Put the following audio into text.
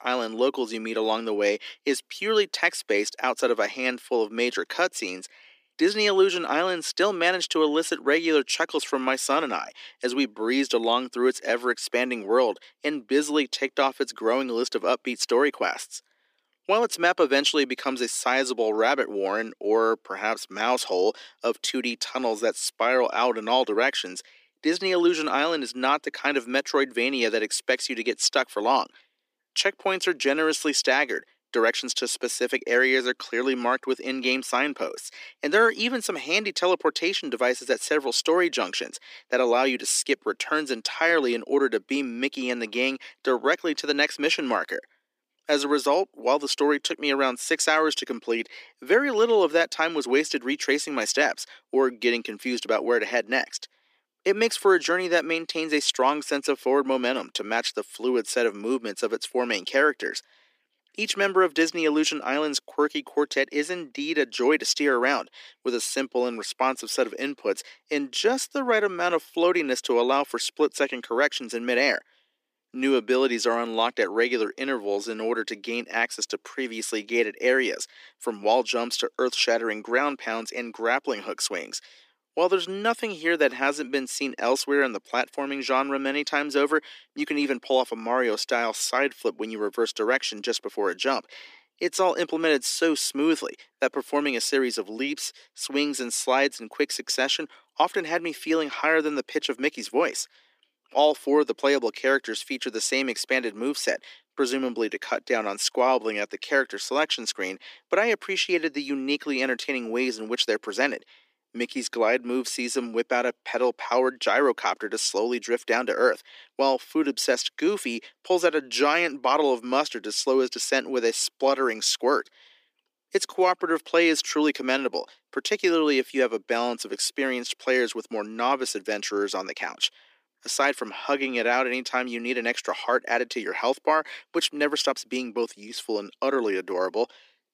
island locals you meet along the way is purely text based outside of a handful of major cutscenes, disney illusion island still managed to elicit regular chuckles from my son and i as we breezed along through its ever-expanding world and busily ticked off its growing list of upbeat story quests while its map eventually becomes a sizable rabbit warren or perhaps mouse hole of 2d tunnels that spiral out in all directions disney illusion island is not the kind of metroidvania that expects you to get stuck for long checkpoints are generously staggered Directions to specific areas are clearly marked with in game signposts, and there are even some handy teleportation devices at several story junctions that allow you to skip returns entirely in order to beam Mickey and the gang directly to the next mission marker. As a result, while the story took me around six hours to complete, very little of that time was wasted retracing my steps or getting confused about where to head next. It makes for a journey that maintains a strong sense of forward momentum to match the fluid set of movements of its four main characters. Each member of Disney Illusion Island's quirky quartet is indeed a joy to steer around, with a simple and responsive set of inputs and just the right amount of floatiness to allow for split second corrections in midair. New abilities are unlocked at regular intervals in order to gain access to previously gated areas, from wall jumps to earth shattering ground pounds and grappling hook swings. While there's nothing here that hasn't been seen elsewhere in the platforming genre many times over, you can even pull off a Mario style side flip when you reverse direction just before a jump. It's all implemented so smoothly that performing a series of leaps, swings, and slides in quick succession often had me feeling higher than the pitch of Mickey's voice. All four of the playable characters feature the same expanded moveset, presumably to cut down on squabbling at the character selection screen, but I appreciated the uniquely entertaining ways in which they're presented. Mickey's glide move sees him whip out a pedal powered gyrocopter to slowly drift down to Earth, while food obsessed Goofy pulls out a giant bottle of mustard to slow his descent with a spluttering squirt. Its cooperative play is truly commendable, particularly if you have a balance of experienced players with more novice adventurers on the couch. Aside from hugging it out anytime you need an extra heart added to your health bar, which never stops being both useful and utterly adorable.